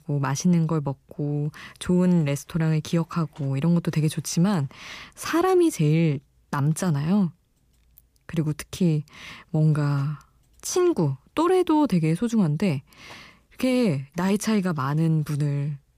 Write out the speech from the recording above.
맛있는 걸 먹고 좋은 레스토랑을 기억하고 이런 것도 되게 좋지만 사람이 제일 남잖아요. 그리고 특히 뭔가 친구, 또래도 되게 소중한데 이렇게 나이 차이가 많은 분을